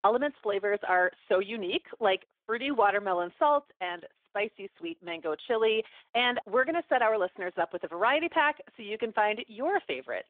Element's flavors are so unique, like fruity watermelon salt and spicy sweet mango chili. And we're going to set our listeners up with a variety pack so you can find your favorite.